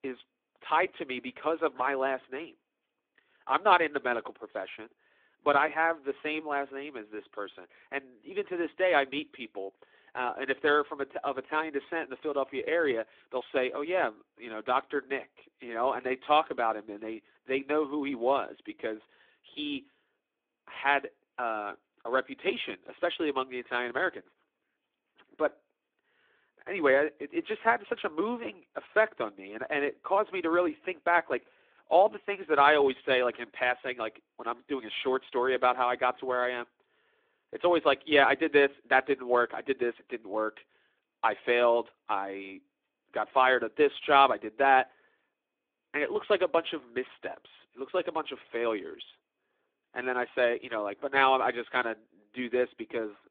is tied to me because of my last name. I'm not in the medical profession, but I have the same last name as this person. And even to this day, I meet people, uh, and if they're from it- of Italian descent in the Philadelphia area, they'll say, "Oh yeah, you know, Doctor Nick," you know, and they talk about him, and they they know who he was because he had uh, a reputation, especially among the Italian Americans, but. Anyway, it just had such a moving effect on me. And it caused me to really think back like all the things that I always say, like in passing, like when I'm doing a short story about how I got to where I am. It's always like, yeah, I did this. That didn't work. I did this. It didn't work. I failed. I got fired at this job. I did that. And it looks like a bunch of missteps, it looks like a bunch of failures. And then I say, you know, like, but now I just kind of do this because